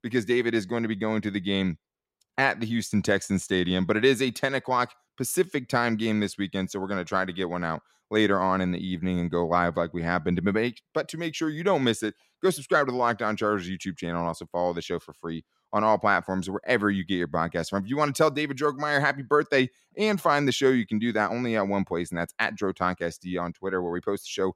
because David is going to be going to the game at the Houston Texans Stadium, but it is a ten o'clock Pacific Time game this weekend, so we're going to try to get one out later on in the evening and go live like we have been. But to make sure you don't miss it, go subscribe to the Lockdown Chargers YouTube channel and also follow the show for free on all platforms or wherever you get your podcast from. If you want to tell David Drogmeyer happy birthday and find the show, you can do that only at one place, and that's at SD on Twitter, where we post the show.